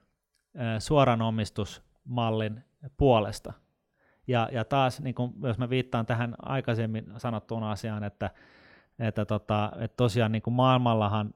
suoran omistusmallin puolesta. Ja, ja taas, niin kuin, jos mä viittaan tähän aikaisemmin sanottuun asiaan, että, että, tota, että tosiaan niin kuin maailmallahan